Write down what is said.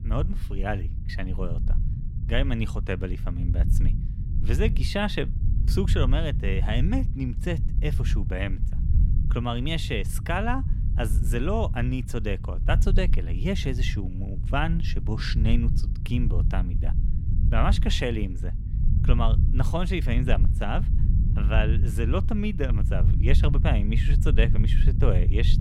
מפריעה לי כשאני רואה אותה, גם אם אני חוטא בה לפעמים בעצמי. וזו גישה ש... הוא סוג של אומרת, האמת נמצאת איפשהו באמצע. כלומר, אם יש סקאלה, אז זה לא אני צודק או אתה צודק, אלא יש איזשהו מובן שבו שנינו צודקים באותה מידה. וממש קשה לי עם זה. כלומר, נכון שלפעמים זה המצב, אבל זה לא תמיד המצב. יש הרבה פעמים מישהו שצודק ומישהו שטועה, יש